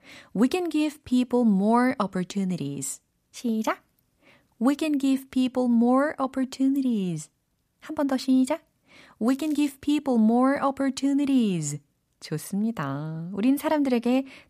We can give people more opportunities. 시작. We can give people more opportunities. 한번더 시작. We can give people more opportunities. 좋습니다. 우린 사람들에게